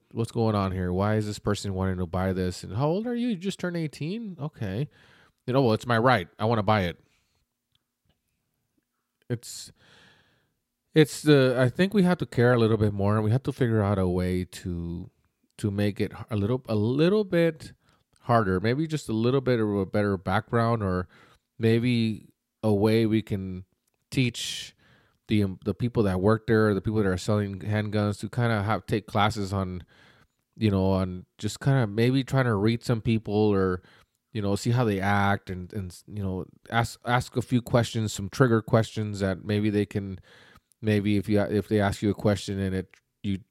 what's going on here? Why is this person wanting to buy this? And how old are you? You just turned eighteen, okay? You know, well, it's my right. I want to buy it. It's, it's the. I think we have to care a little bit more, and we have to figure out a way to, to make it a little, a little bit harder. Maybe just a little bit of a better background, or maybe a way we can teach the the people that work there, or the people that are selling handguns, to kind of have take classes on, you know, on just kind of maybe trying to read some people or, you know, see how they act and and you know ask ask a few questions, some trigger questions that maybe they can, maybe if you if they ask you a question and it you